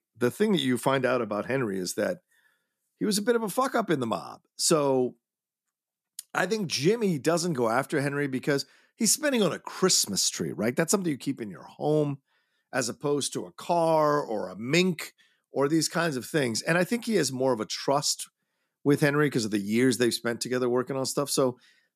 The thing that you find out about Henry is that he was a bit of a fuck up in the mob. So, I think Jimmy doesn't go after Henry because he's spending on a Christmas tree, right? That's something you keep in your home as opposed to a car or a mink or these kinds of things. And I think he has more of a trust. With Henry, because of the years they've spent together working on stuff, so